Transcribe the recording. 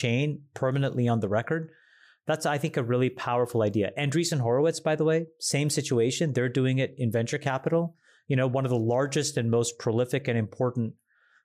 permanently on the record. That's, I think, a really powerful idea. Andreessen and Horowitz, by the way, same situation. They're doing it in venture capital. You know, one of the largest and most prolific and important